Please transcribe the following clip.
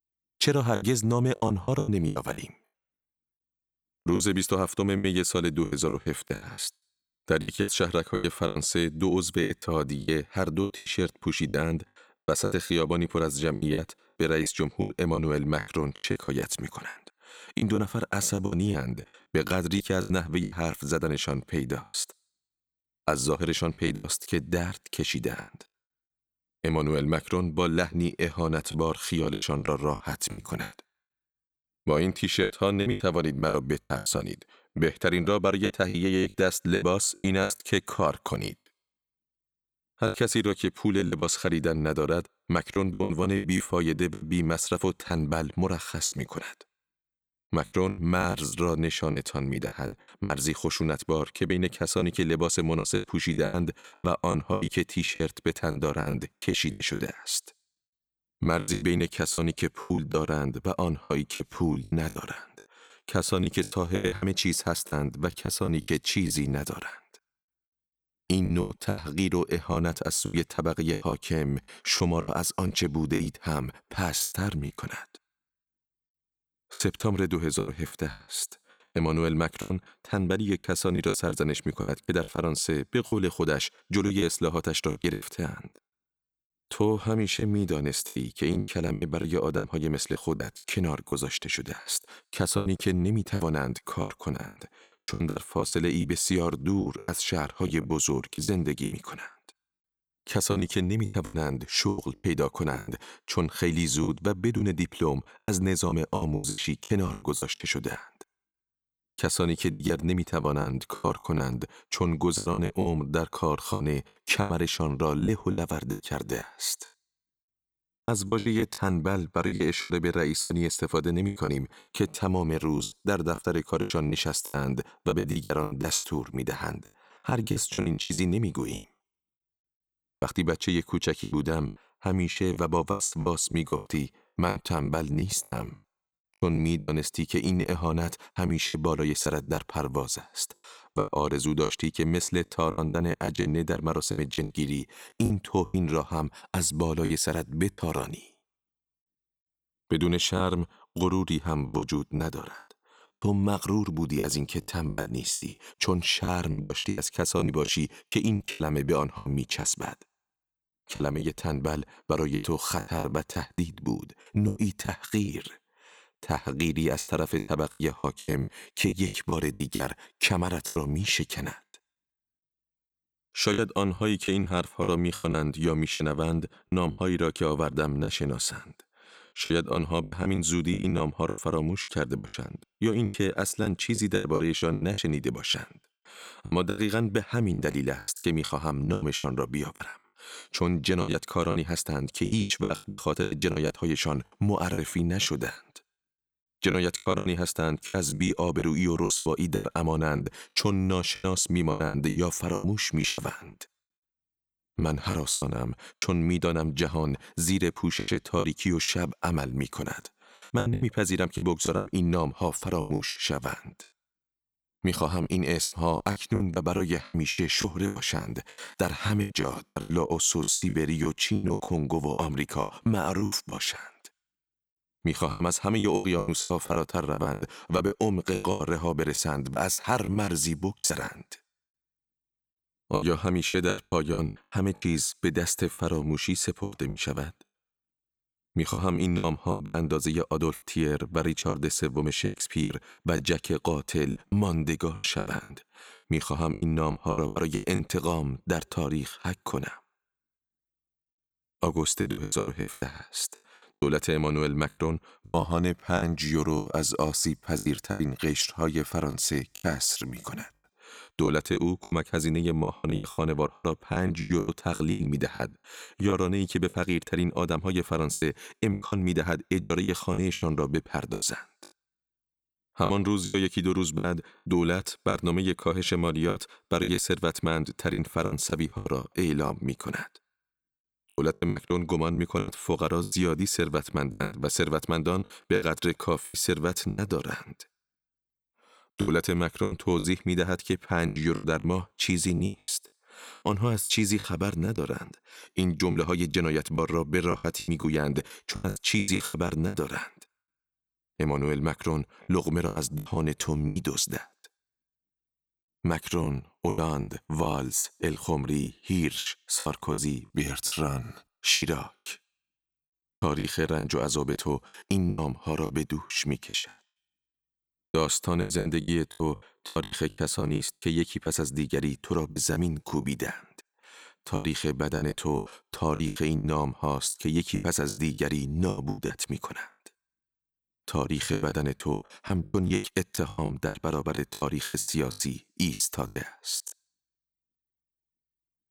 چرا هرگز نام آنها را نمی آوریم؟ روز 27 می سال 2017 است. در یکی از شهرک های فرانسه دو عضو اتحادیه هر دو تیشرت پوشیدند وسط خیابانی پر از جمعیت به رئیس جمهور امانوئل مکرون شکایت می کنند. این دو نفر عصبانی به قدری که از نحوه حرف زدنشان پیداست. از ظاهرشان پیداست که درد کشیدهاند امانوئل مکرون با لحنی اهانتبار خیالشان را راحت می کند. با این تیشرت ها نمی توانید مرا بترسانید. بهترین را برای تهیه یک دست لباس این است که کار کنید. هر کسی را که پول لباس خریدن ندارد، مکرون به عنوان بی فایده و بی مصرف و تنبل مرخص می کند. مکرون مرز را نشانتان می دهد، مرزی خشونتبار که بین کسانی که لباس مناسب پوشیدند و آنهایی که تیشرت به تن دارند کشیده شده است. مرزی بین کسانی که پول دارند و آنهایی که پول ندارند. کسانی که صاحب همه چیز هستند و کسانی که چیزی ندارند. این نوع تحقیر و اهانت از سوی طبقه حاکم شما را از آنچه بوده اید هم پستر می کند. سپتامبر 2017 است. امانوئل مکرون تنبلی کسانی را سرزنش می کند که در فرانسه به قول خودش جلوی اصلاحاتش را گرفته تو همیشه می ای که این کلمه برای آدم های مثل خودت کنار گذاشته شده است. کسانی که نمی توانند کار کنند چون در فاصله ای بسیار دور از شهرهای بزرگ زندگی می کنند. کسانی که نمی توانند شغل پیدا کنند چون خیلی زود و بدون دیپلم از نظام آموزشی کنار گذاشته شدند. کسانی که دیگر نمی توانند کار کنند چون گذران عمر در کارخانه کمرشان را له و لورده کرده است. از واژه تنبل برای اشاره به رئیسانی استفاده نمی کنیم که تمام روز در دفتر کارشان نشستند و به دیگران دستور می دهند. هرگز چون این چیزی نمی گوییم. وقتی بچه کوچکی بودم، همیشه و با وسواس می گفتی من تنبل نیستم، چون میدانستی که این اهانت همیشه بالای سرت در پرواز است و آرزو داشتی که مثل تاراندن اجنه در مراسم جنگیری این توهین را هم از بالای سرت بتارانی بدون شرم غروری هم وجود ندارد تو مغرور بودی از اینکه تنبل نیستی چون شرم داشتی از کسانی باشی که این کلمه به آنها می چسبد کلمه تنبل برای تو خطر و تهدید بود نوعی تحقیر تحقیری از طرف طبقه حاکم که یک بار دیگر کمرت را می شکند. شاید آنهایی که این حرفها را می خانند یا می شنوند نامهایی را که آوردم نشناسند. شاید آنها به همین زودی این نامها را فراموش کرده باشند یا اینکه اصلا چیزی دربارهشان نشنیده باشند. اما دقیقا به همین دلیل است که می خواهم نامشان را بیاورم. چون جنایتکارانی هستند که هیچ وقت به خاطر جنایتهایشان معرفی نشدند. جنایتکارانی هستند که از بی آبروی و رسوایی در امانند چون ناشناس میمانند یا فراموش میشوند. من حراسانم چون میدانم جهان زیر پوشش تاریکی و شب عمل می کند. من نمیپذیرم که بگذارم این نام ها فراموش شوند. میخواهم این اسم ها اکنون و برای همیشه شهره باشند در همه جا در لاوس و سیبری و چین و کنگو و آمریکا معروف باشند. می خواهم از همه ی فراتر روند و به عمق قاره ها برسند و از هر مرزی بگذرند. آیا همیشه در پایان همه چیز به دست فراموشی سپرده می شود؟ می خواهم این نام ها به اندازه آدولف تیر و ریچارد سوم شکسپیر و جک قاتل ماندگار شوند. می خواهم این نام ها را برای انتقام در تاریخ حک کنم. آگوست 2017 است. دولت امانوئل مکرون ماهانه پنج یورو از آسیب پذیرترین قشرهای فرانسه کسر می کند. دولت او کمک هزینه ماهانه خانوارها را پنج یورو تقلیل می دهد. یارانه ای که به فقیرترین آدمهای فرانسه امکان می دهد اجاره خانهشان را بپردازند. همان روز یا یکی دو روز بعد دولت برنامه کاهش مالیات برای ثروتمندترین ترین فرانسوی ها را اعلام می کند. دولت مکرون گمان می کند فقرا زیادی ثروتمندند و ثروتمندان به قدر کافی ثروت ندارند. دولت مکرون توضیح می دهد که پنج یورو در ماه چیزی نیست. آنها از چیزی خبر ندارند. این جمله های جنایتبار را به راحتی می گویند چون از چیزی خبر ندارند. امانوئل مکرون لغمه را از دهان تو می دزدد. مکرون، اولاند، والز، الخمری، هیرش، سارکوزی، بیرتران، شیراک. تاریخ رنج و عذاب تو این نام ها را به دوش می کشد. داستان زندگی تو تاریخ کسانی است که یکی پس از دیگری تو را به زمین کوبیدند. تاریخ بدن تو تاریخ این نام هاست که یکی پس از دیگری نابودت می کنند. تاریخ بدن تو همچون یک اتهام در برابر تاریخ سیاسی ایستاده است.